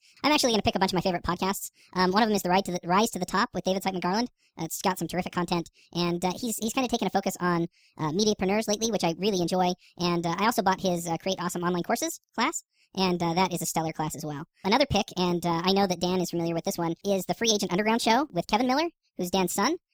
I'm actually going to pick a bunch of my favorite podcasts. Um, one of them is the, Ride to the Rise to the Top with David Sipe Garland. Uh, it's got some terrific content, and uh, he's he's kind of taken a focus on uh, mediapreneurs lately, which I really enjoy. And uh, I also bought his uh, Create Awesome Online Courses class, and uh, that is a stellar class as well. Another pick, and uh, I know that Dan is familiar with this one, is the Free Agent Underground Show with Kevin Miller, who's Dan's son.